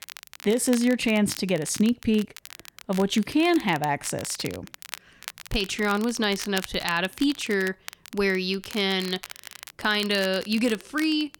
This is your chance to get a sneak peek of what you can have access to. Patreon was nice enough to add a feature where you can kind of you get a free